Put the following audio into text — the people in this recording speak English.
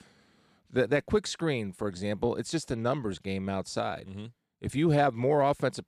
That quick screen, for example, it's just a numbers game outside. Mm-hmm. If you have more